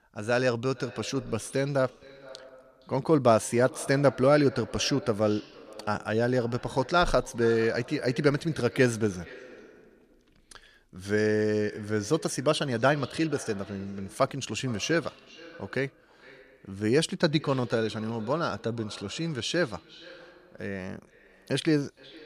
אז היה לי הרבה יותר פשוט בסטנדאפ. קודם כל, בעשיית סטנדאפ לא היה לי יותר פשוט, אבל היה לי הרבה פחות לחץ, ב, הייתי, הייתי באמת מתרכז בזה. ו- וזאת הסיבה שאני עדיין מתחיל בסטנדאפ, אני בן פאקינג 37, אוקיי? ויש לי את הדיכאונות האלה שאני אומר, בואנה, אתה בן 37. אה, יש,